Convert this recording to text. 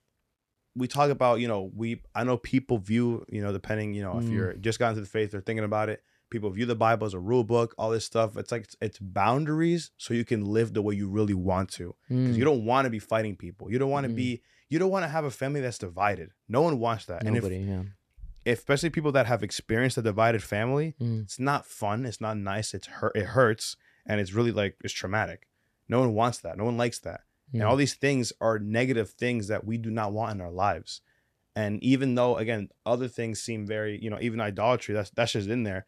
We talk about, you know, we I know people view, you know, depending, you know, if mm. you're just gotten to the faith or thinking about it people view the bible as a rule book all this stuff it's like it's, it's boundaries so you can live the way you really want to mm. cuz you don't want to be fighting people you don't want to mm. be you don't want to have a family that's divided no one wants that Nobody, and if, yeah. if especially people that have experienced a divided family mm. it's not fun it's not nice it's hurt, it hurts and it's really like it's traumatic no one wants that no one likes that mm. and all these things are negative things that we do not want in our lives and even though again other things seem very you know even idolatry thats that's just in there